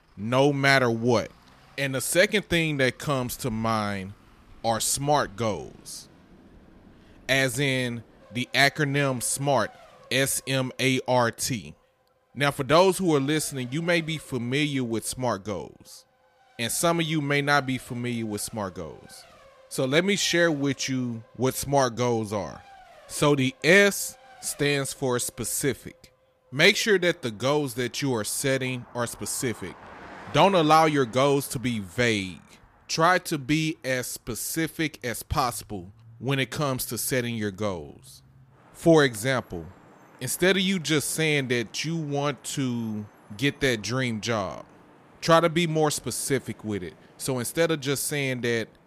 no matter what. And the second thing that comes to mind are SMART goals, as in the acronym SMART, S M A R T. Now, for those who are listening, you may be familiar with SMART goals. And some of you may not be familiar with smart goals. So, let me share with you what smart goals are. So, the S stands for specific. Make sure that the goals that you are setting are specific. Don't allow your goals to be vague. Try to be as specific as possible when it comes to setting your goals. For example, instead of you just saying that you want to get that dream job, Try to be more specific with it. So instead of just saying that